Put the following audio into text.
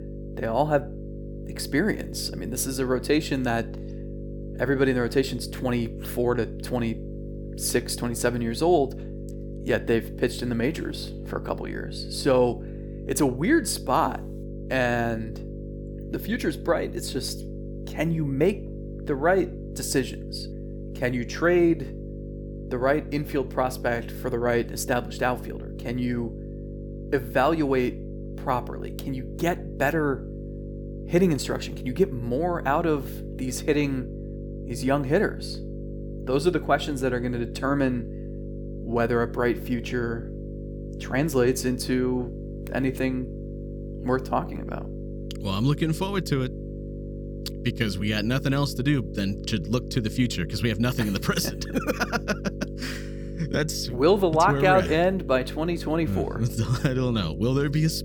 they all have experience. I mean, this is a rotation that everybody in the rotation is 24 to 26, 27 years old yet they've pitched in the majors for a couple of years. So it's a weird spot and the future is bright it's just can you make the right decisions can you trade the right infield prospect for the right established outfielder can you evaluate properly can you get better hitting instruction can you get more out of these hitting these young hitters those are the questions that are going to determine whether a bright future translates into anything worth talking about well, I'm looking forward to it because we got nothing else to do than to look to the future because we have nothing in the present. that's will the lockout end by 2024? Uh, I don't know. Will there be a